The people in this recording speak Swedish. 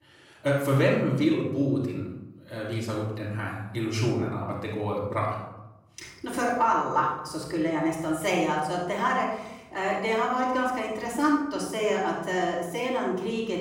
Uh, för vem vill Putin visa upp den här illusionen av att det går bra? För alla, så skulle jag nästan säga. Alltså att det, här är, det har varit ganska intressant att se att sedan